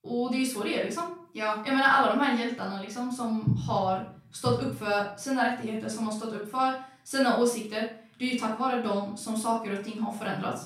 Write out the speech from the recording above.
Och det är ju så det är liksom. Ja. Jag menar alla de här hjältarna liksom, som har stått upp för sina rättigheter, som har stått upp för sina åsikter. Det är ju tack vare dem som saker och ting har förändrats.